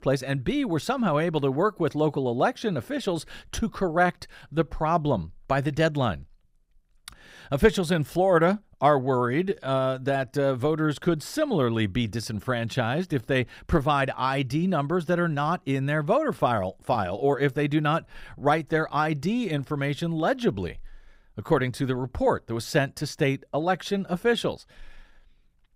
place and B were somehow able to work with local election officials to correct the problem by the deadline. Officials in Florida are worried uh, that uh, voters could similarly be disenfranchised if they provide ID numbers that are not in their voter file file or if they do not write their ID information legibly, according to the report that was sent to state election officials.